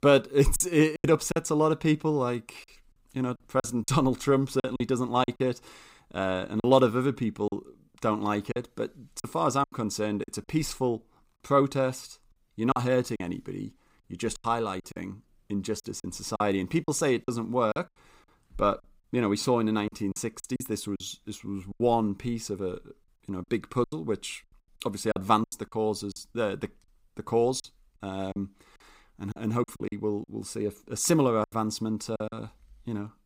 but it's it, it upsets a lot of people like. You know, President Donald Trump certainly doesn't like it, uh, and a lot of other people don't like it. But so far as I'm concerned, it's a peaceful protest. You're not hurting anybody. You're just highlighting injustice in society. And people say it doesn't work, but you know, we saw in the 1960s this was this was one piece of a you know big puzzle, which obviously advanced the causes the the the cause. Um, and and hopefully we'll we'll see a, a similar advancement. Uh, you know,